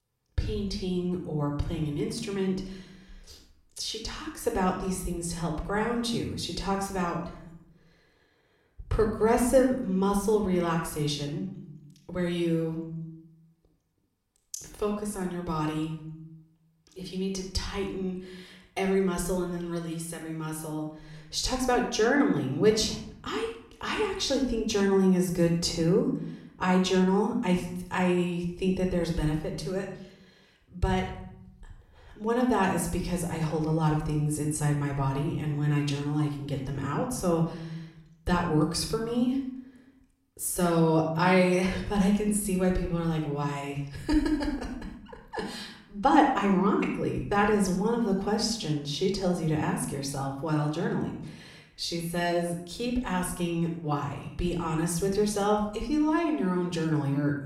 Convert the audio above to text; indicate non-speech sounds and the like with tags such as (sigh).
painting or playing an instrument. She talks about these things to help ground you. She talks about progressive muscle relaxation where you focus on your body, if you need to tighten every muscle and then release every muscle. She talks about journaling, which I I actually think journaling is good too. I journal. I th- I think that there's benefit to it. But one of that is because i hold a lot of things inside my body and when i journal i can get them out so that works for me so i but i can see why people are like why (laughs) but ironically that is one of the questions she tells you to ask yourself while journaling she says keep asking why be honest with yourself if you lie in your own journal